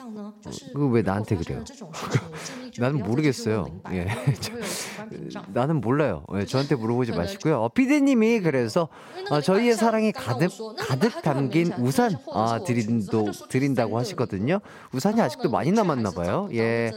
그왜 나한테 그래요? 나는 모르겠어요. 예, 나는 몰라요. 저한테 물어보지 마시고요. 피디님이 그래서 저희의 사랑이 가득. 가득 담긴 우산 아~ 드린도 드린다고 하시거든요 우산이 아직도 많이 남았나 봐요 예.